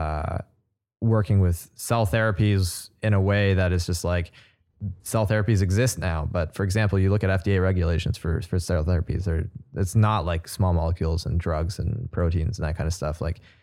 uh working with cell therapies in a way that is just like cell therapies exist now but for example you look at fda regulations for for cell therapies or it's not like small molecules and drugs and proteins and that kind of stuff like